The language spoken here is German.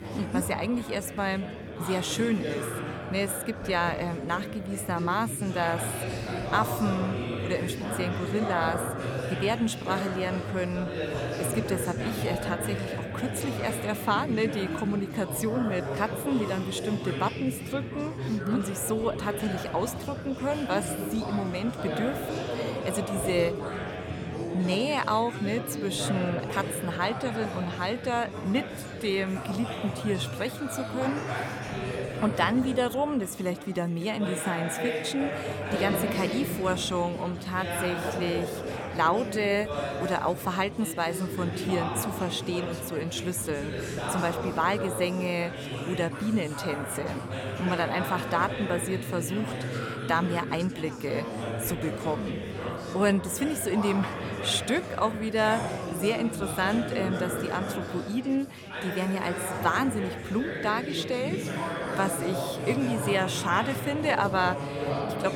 was ja eigentlich erstmal sehr schön ist. Ne, es gibt ja äh, nachgewiesenermaßen, dass Affen oder im speziellen Gorillas Gebärdensprache lernen können. Es gibt, das habe ich äh, tatsächlich auch kürzlich erst erfahren, ne, die Kommunikation mit Katzen, die dann bestimmte Buttons drücken mhm. und sich so tatsächlich ausdrücken können, was sie im Moment bedürfen. Also diese Nähe auch ne, zwischen Katzenhalterin und Halter mit dem geliebten Tier sprechen zu können. Und dann wiederum, das ist vielleicht wieder mehr in die Science Fiction, die ganze KI-Forschung, um tatsächlich Laute oder auch Verhaltensweisen von Tieren zu verstehen und zu entschlüsseln. Zum Beispiel Wahlgesänge oder Bienentänze. Und man dann einfach datenbasiert versucht, da mehr Einblicke zu bekommen. Und das finde ich so in dem Stück auch wieder sehr interessant, dass die Anthropoiden, die werden ja als wahnsinnig plump dargestellt, was ich irgendwie sehr schade finde. Aber ich